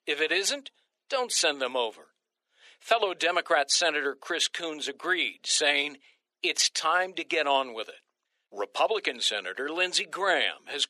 If it isn't, don't send them over. Fellow Democrat Senator Chris Coons agreed, saying, It's time to get on with it. Republican Senator Lindsey Graham has